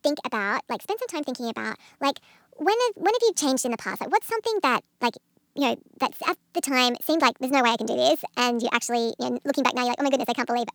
think about like spend some time thinking about like when have, when have you changed in the past like what's something that like you know that's at the time seemed like there's no way i can do this and you actually you know looking back now you're like oh my goodness i can't believe